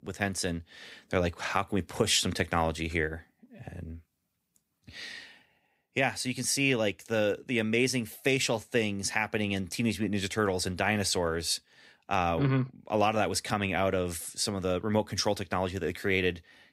with Henson, they're like, "How can we push some technology here?" And yeah, so you can see like the the amazing facial things happening in Teenage Mutant Ninja Turtles and dinosaurs. Uh, mm-hmm. A lot of that was coming out of some of the remote control technology that they created